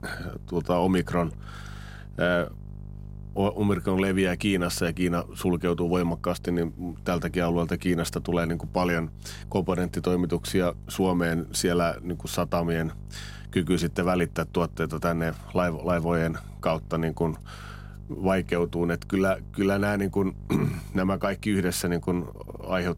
tuota Omikron, ää, Omikron leviää Kiinassa ja Kiina sulkeutuu voimakkaasti, niin tältäkin alueelta Kiinasta tulee niin kuin paljon komponenttitoimituksia Suomeen siellä niin kuin satamien kyky sitten välittää tuotteita tänne laivojen kautta niin kuin vaikeutuu. Että kyllä, kyllä nämä, niin kun, nämä kaikki yhdessä niin kun,